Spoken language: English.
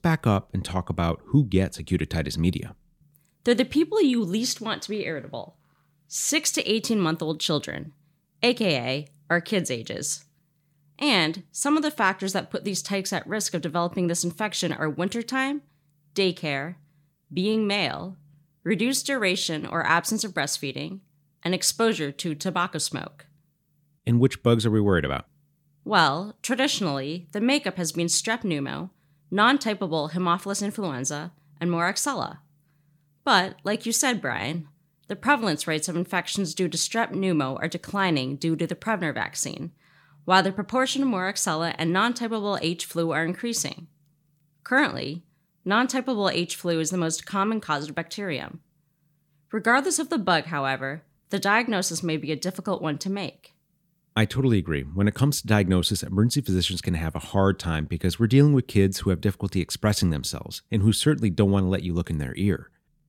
back up and talk about who gets acute media. They're the people you least want to be irritable: six to 18 month old children, AKA our kids' ages. And some of the factors that put these types at risk of developing this infection are wintertime, daycare, being male, reduced duration or absence of breastfeeding, and exposure to tobacco smoke. And which bugs are we worried about? Well, traditionally, the makeup has been strep pneumo, non typable Haemophilus influenza, and Moraxella. But, like you said, Brian, the prevalence rates of infections due to strep pneumo are declining due to the Prevner vaccine, while the proportion of Moraxella and non-typeable H flu are increasing. Currently, non-typeable H flu is the most common cause of bacterium. Regardless of the bug, however, the diagnosis may be a difficult one to make. I totally agree. When it comes to diagnosis, emergency physicians can have a hard time because we're dealing with kids who have difficulty expressing themselves and who certainly don't want to let you look in their ear.